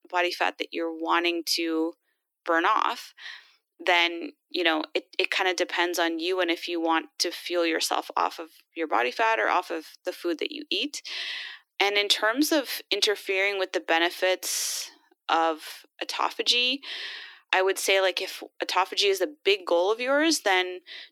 body fat that you're wanting to burn off, then, you know, it it kind of depends on you and if you want to feel yourself off of your body fat or off of the food that you eat. And in terms of interfering with the benefits of autophagy, I would say like if autophagy is a big goal of yours, then